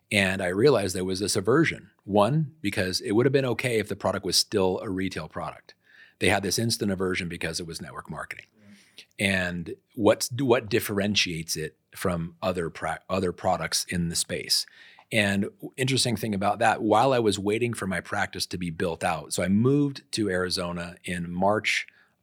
And I realized there was this aversion one because it would have been okay if the product was still a retail product. They had this instant aversion because it was network marketing. And what's what differentiates it from other pra- other products in the space? and interesting thing about that while i was waiting for my practice to be built out so i moved to arizona in march